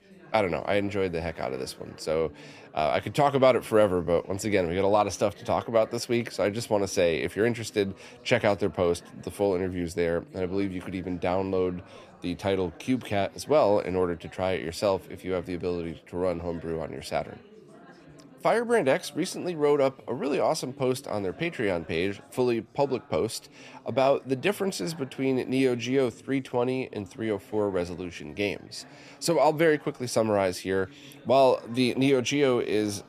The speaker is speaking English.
I don't know. I enjoyed the heck out of this one. So uh, I could talk about it forever. But once again, we got a lot of stuff to talk about this week. So I just want to say if you're interested, check out their post, the full interviews there. And I believe you could even download the title CubeCat as well in order to try it yourself if you have the ability to run homebrew on your Saturn. Firebrand X recently wrote up a really awesome post on their Patreon page, fully public post, about the differences between Neo Geo 320 and 304 resolution games. So I'll very quickly summarize here. While the Neo Geo is